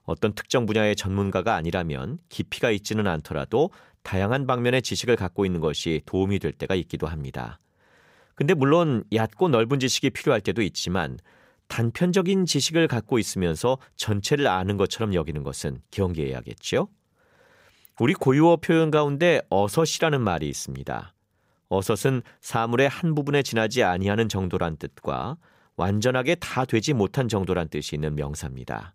어떤 특정 분야의 전문가가 아니라면 깊이가 있지는 않더라도 다양한 방면의 지식을 갖고 있는 것이 도움이 될 때가 있기도 합니다. 그런데 물론 얕고 넓은 지식이 필요할 때도 있지만 단편적인 지식을 갖고 있으면서 전체를 아는 것처럼 여기는 것은 경계해야겠죠. 우리 고유어 표현 가운데 어서시라는 말이 있습니다. 어섯은 사물의 한 부분에 지나지 아니하는 정도란 뜻과 완전하게 다 되지 못한 정도란 뜻이 있는 명사입니다.